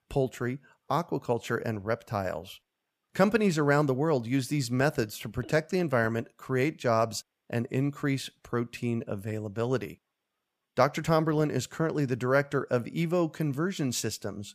poultry, aquaculture, and reptiles. Companies around the world use these methods to protect the environment, create jobs, and increase protein availability dr tomberlin is currently the director of evo conversion systems